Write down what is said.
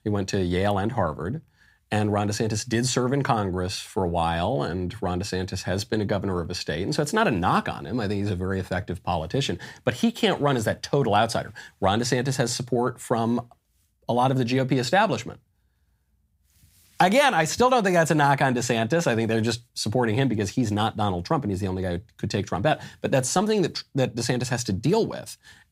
He went to Yale and Harvard. And Ron DeSantis did serve in Congress for a while, and Ron DeSantis has been a governor of a state. And so it's not a knock on him. I think he's a very effective politician. But he can't run as that total outsider. Ron DeSantis has support from a lot of the GOP establishment. Again, I still don't think that's a knock on DeSantis. I think they're just supporting him because he's not Donald Trump and he's the only guy who could take Trump out. But that's something that that DeSantis has to deal with.